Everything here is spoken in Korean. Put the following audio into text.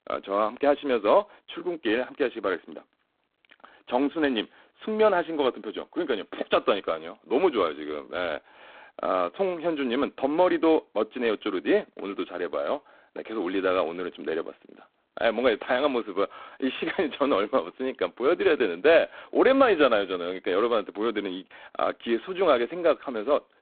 저와 함께 하시면서 출근길 함께 하시기 바라겠습니다. 정순애님 숙면하신 것 같은 표정. 그러니까요, 푹 잤다니까요. 너무 좋아요, 지금. 예. 네. 아, 송현주님은, 덧머리도 멋지네요, 쪼르디. 오늘도 잘해봐요. 네, 계속 올리다가 오늘은 좀 내려봤습니다. 에, 네, 뭔가 다양한 모습을, 이 시간이 저는 얼마 없으니까 보여드려야 되는데, 오랜만이잖아요, 저는. 그러니까 여러분한테 보여드리는 이, 아, 귀에 소중하게 생각하면서,